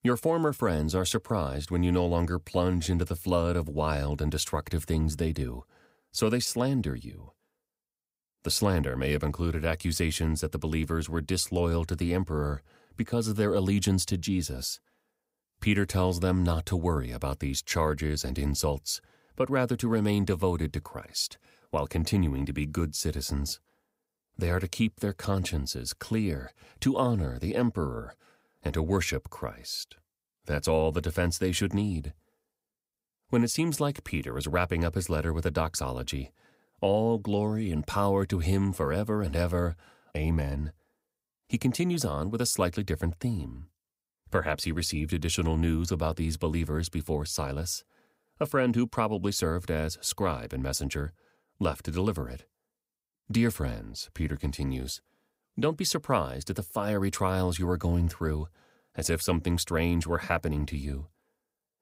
Your former friends are surprised when you no longer plunge into the flood of wild and destructive things they do, so they slander you. The slander may have included accusations that the believers were disloyal to the emperor because of their allegiance to Jesus. Peter tells them not to worry about these charges and insults, but rather to remain devoted to Christ while continuing to be good citizens. They are to keep their consciences clear, to honor the Emperor, and to worship Christ. That's all the defense they should need. When it seems like Peter is wrapping up his letter with a doxology, All glory and power to him forever and ever, Amen, he continues on with a slightly different theme. Perhaps he received additional news about these believers before Silas, a friend who probably served as scribe and messenger, left to deliver it. Dear friends, Peter continues, don't be surprised at the fiery trials you are going through, as if something strange were happening to you.